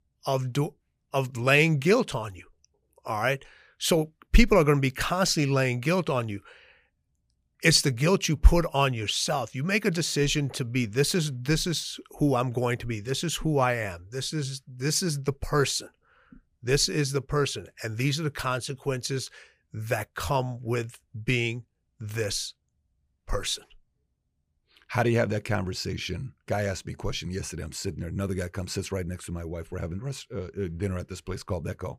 of do of laying guilt on you. All right. So people are going to be constantly laying guilt on you it's the guilt you put on yourself you make a decision to be this is this is who i'm going to be this is who i am this is this is the person this is the person and these are the consequences that come with being this person how do you have that conversation guy asked me a question yesterday i'm sitting there another guy comes sits right next to my wife we're having rest, uh, dinner at this place called deco